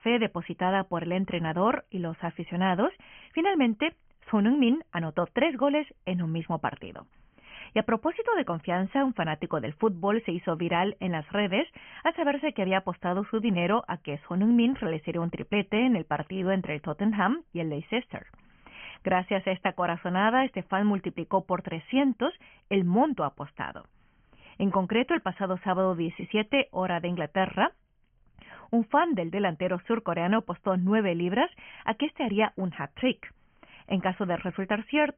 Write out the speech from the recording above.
fe depositada por el entrenador y los aficionados, finalmente Son Heung-min anotó tres goles en un mismo partido. Y a propósito de confianza, un fanático del fútbol se hizo viral en las redes al saberse que había apostado su dinero a que Son Heung-min realizaría un triplete en el partido entre el Tottenham y el Leicester. Gracias a esta corazonada, este fan multiplicó por 300 el monto apostado. En concreto, el pasado sábado 17 hora de Inglaterra, un fan del delantero surcoreano apostó 9 libras a que este haría un hat-trick. En caso de resultar